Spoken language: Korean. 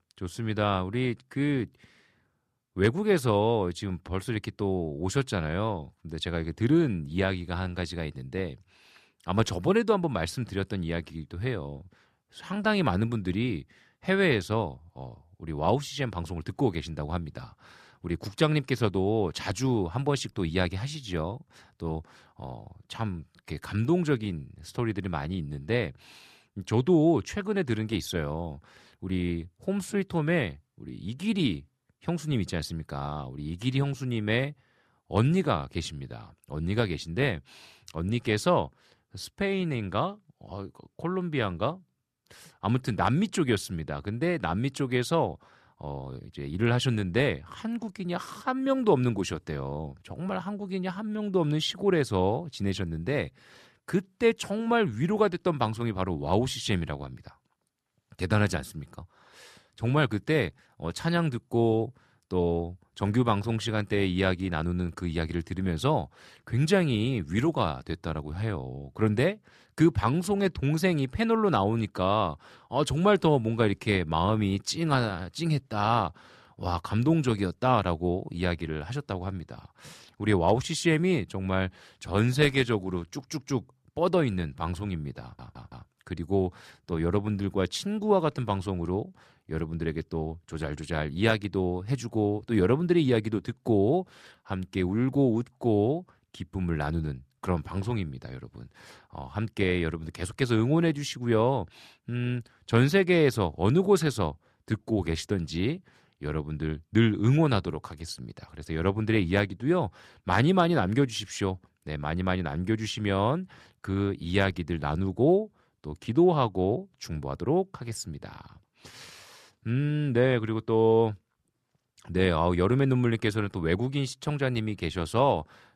좋습니다. 우리 그, 외국에서 지금 벌써 이렇게 또 오셨잖아요. 근데 제가 이게 들은 이야기가 한 가지가 있는데 아마 저번에도 한번 말씀드렸던 이야기이기도 해요. 상당히 많은 분들이 해외에서 어, 우리 와우 시즌 방송을 듣고 계신다고 합니다. 우리 국장님께서도 자주 한 번씩 또 이야기 하시죠. 또, 어, 참, 이렇게 감동적인 스토리들이 많이 있는데, 저도 최근에 들은 게 있어요. 우리 홈스위 톰에 우리 이길이 형수님 있지 않습니까? 우리 이길이 형수님의 언니가 계십니다. 언니가 계신데, 언니께서 스페인인가? 콜롬비아인가? 아무튼 남미 쪽이었습니다. 근데 남미 쪽에서 어 이제 일을 하셨는데 한국인이 한 명도 없는 곳이었대요. 정말 한국인이 한 명도 없는 시골에서 지내셨는데 그때 정말 위로가 됐던 방송이 바로 와우 CCM이라고 합니다. 대단하지 않습니까? 정말 그때 어 찬양 듣고 또 정규 방송 시간 때 이야기 나누는 그 이야기를 들으면서 굉장히 위로가 됐다라고 해요. 그런데 그 방송의 동생이 패널로 나오니까 아, 정말 더 뭔가 이렇게 마음이 찡하다, 찡했다, 와 감동적이었다라고 이야기를 하셨다고 합니다. 우리 와우 CCM이 정말 전 세계적으로 쭉쭉쭉 뻗어 있는 방송입니다. 그리고 또 여러분들과 친구와 같은 방송으로. 여러분들에게 또 조잘조잘 이야기도 해 주고 또 여러분들의 이야기도 듣고 함께 울고 웃고 기쁨을 나누는 그런 방송입니다, 여러분. 어, 함께 여러분들 계속해서 응원해 주시고요. 음, 전 세계에서 어느 곳에서 듣고 계시던지 여러분들 늘 응원하도록 하겠습니다. 그래서 여러분들의 이야기도요. 많이 많이 남겨 주십시오. 네, 많이 많이 남겨 주시면 그 이야기들 나누고 또 기도하고 중보하도록 하겠습니다. 음, 네 그리고 또네 아, 여름의 눈물님께서는 또 외국인 시청자님이 계셔서